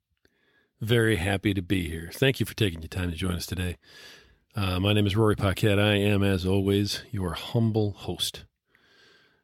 Very happy to be here. Thank you for taking your time to join us today. Uh, my name is Rory Paquette. I am, as always, your humble host.